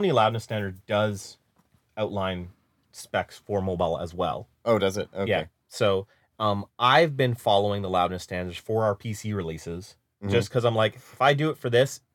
loudness standard does outline specs for mobile as well. Oh, does it. Okay. Yeah. So, um I've been following the loudness standards for our PC releases mm-hmm. just cuz I'm like if I do it for this,